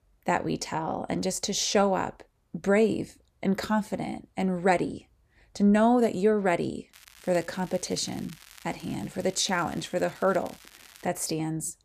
that we tell and just to show up brave and confident and ready to know that you're ready for the competition at hand for the challenge for the hurdle that stands